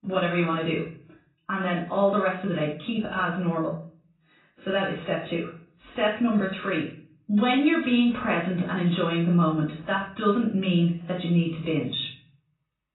whatever you wanna do. And then all the rest of the day, keep as normal. So that is step two. Step number three, when you're being present and enjoying the moment, that doesn't mean that you need to binge.